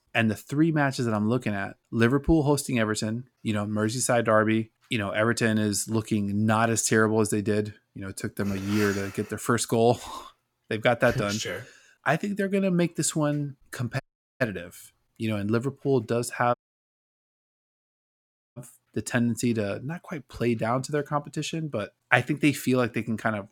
And the three matches that I'm looking at Liverpool hosting Everton, you know, Merseyside Derby, you know, Everton is looking not as terrible as they did. You know, it took them a year to get their first goal. They've got that sure. done. I think they're going to make this one competitive, you know, and Liverpool does have the tendency to not quite play down to their competition, but I think they feel like they can kind of